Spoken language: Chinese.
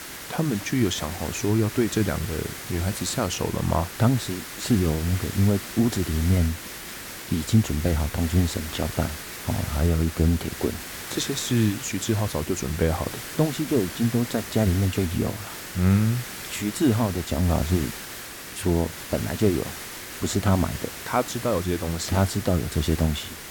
，他们就有想好说要对这两个女孩子下手了吗？当时是有那个，因为屋子里面已经准备好同军绳、交代。哦，还有一根铁棍，这些是徐志浩早就准备好的东西，就已经都在家里面就有了。嗯，徐志浩的讲稿是说本来就有，不是他买的，他知道有这些东西，他知道有这些东西